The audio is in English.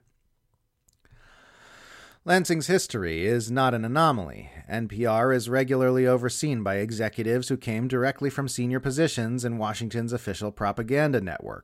Lansing's history is not an anomaly. NPR is regularly overseen by executives who came directly from senior positions in Washington's official propaganda